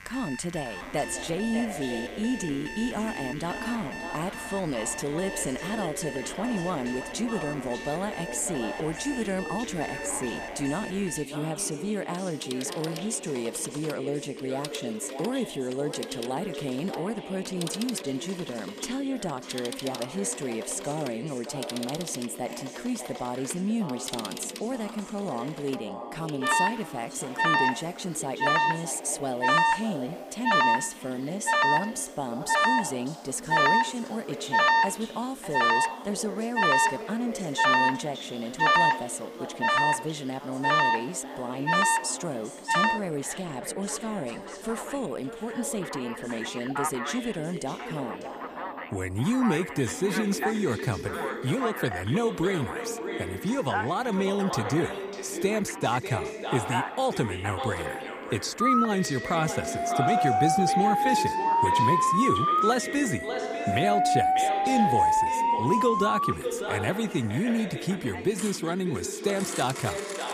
today. That's J-U-V-E-D-E-R-M.com. Add fullness to lips in adults over 21 with Juvederm Volbella XC or Juvederm Ultra XC. Do not use if you have severe allergies or a history of severe allergic reactions, or if. You're allergic to lidocaine or the proteins used in Juvederm. Tell your doctor if you have a history of scarring or taking medicines that decrease the body's immune response or that can prolong bleeding. Common side effects include injection site redness, swelling, pain, tenderness, firmness, lumps, bumps, bruising, discoloration, or itching. As with all fillers, there's a rare risk of unintentional injection into a blood vessel, which can cause vision abnormalities, blindness, stroke, temporary scabs, or scarring. For full important safety information, visit juviderm.com. When you make decisions for your company, you look for the no brainers. And if you have a lot of mailing to do, stamps.com is the ultimate no brainer. It streamlines your processes to make your business more efficient, which makes you less busy. Mail checks, invoices, legal documents, and everything you need to keep your business running with stamps.com